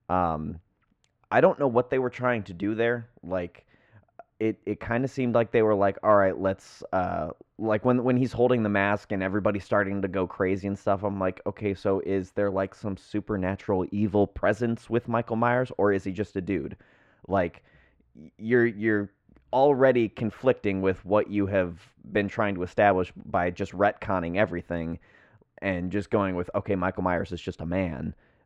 I don't know what they were trying to do there. Like it it kind of seemed like they were like, all right, let's. Uh, like when when he's holding the mask and everybody's starting to go crazy and stuff, I'm like, okay, so is there like some supernatural evil presence with Michael Myers or is he just a dude? Like, you're you're already conflicting with what you have been trying to establish by just retconning everything and just going with, okay, Michael Myers is just a man,